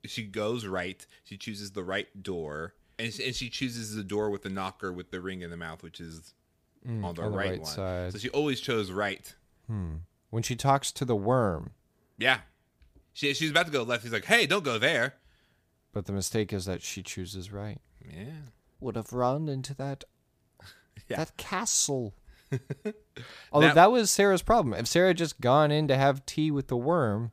She goes right. She chooses the right door, and she, and she chooses the door with the knocker with the ring in the mouth, which is mm, on the on right, the right one. side. So she always chose right hmm. when she talks to the worm. Yeah. She, she's about to go left he's like hey don't go there but the mistake is that she chooses right yeah would have run into that, yeah. that castle although that, that was sarah's problem if sarah had just gone in to have tea with the worm